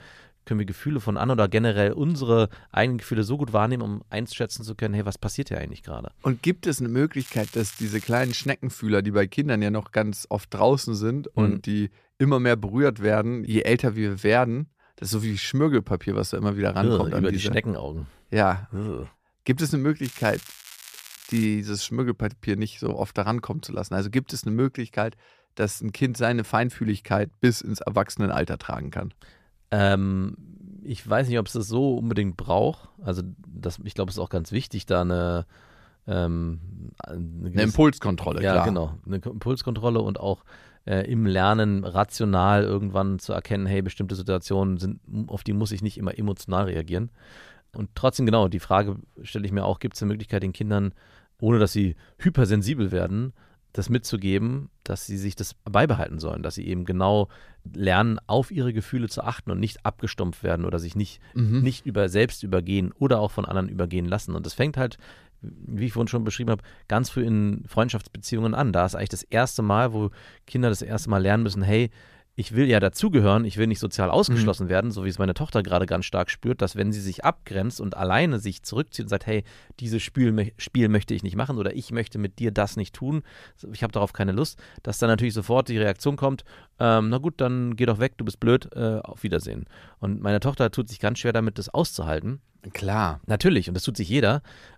können wir Gefühle von An oder generell unsere eigenen Gefühle so gut wahrnehmen, um einschätzen zu können, hey, was passiert hier eigentlich gerade? Und gibt es eine Möglichkeit, dass diese kleinen Schneckenfühler, die bei Kindern ja noch ganz oft draußen sind und, und die immer mehr berührt werden, je älter wir werden, das ist so wie Schmürgelpapier, was da immer wieder rankommt. Über an diese. die Schneckenaugen. Ja. Gibt es eine Möglichkeit, dieses Schmürgelpapier nicht so oft daran kommen zu lassen? Also gibt es eine Möglichkeit, dass ein Kind seine Feinfühligkeit bis ins Erwachsenenalter tragen kann? Ähm, ich weiß nicht, ob es das so unbedingt braucht. Also das, ich glaube, es ist auch ganz wichtig, da eine. Ähm, eine, gewisse, eine Impulskontrolle. Klar. Ja, genau. Eine K- Impulskontrolle und auch im Lernen rational irgendwann zu erkennen, hey, bestimmte Situationen sind, auf die muss ich nicht immer emotional reagieren. Und trotzdem, genau, die Frage stelle ich mir auch, gibt es eine Möglichkeit den Kindern, ohne dass sie hypersensibel werden, das mitzugeben, dass sie sich das beibehalten sollen, dass sie eben genau lernen, auf ihre Gefühle zu achten und nicht abgestumpft werden oder sich nicht, mhm. nicht über selbst übergehen oder auch von anderen übergehen lassen. Und das fängt halt wie ich vorhin schon beschrieben habe, ganz früh in Freundschaftsbeziehungen an. Da ist eigentlich das erste Mal, wo Kinder das erste Mal lernen müssen, hey, ich will ja dazugehören, ich will nicht sozial ausgeschlossen mhm. werden, so wie es meine Tochter gerade ganz stark spürt, dass wenn sie sich abgrenzt und alleine sich zurückzieht und sagt, hey, dieses Spiel, Spiel möchte ich nicht machen oder ich möchte mit dir das nicht tun, ich habe darauf keine Lust, dass dann natürlich sofort die Reaktion kommt, ähm, na gut, dann geh doch weg, du bist blöd, äh, auf Wiedersehen. Und meine Tochter tut sich ganz schwer damit, das auszuhalten. Klar. Natürlich, und das tut sich jeder.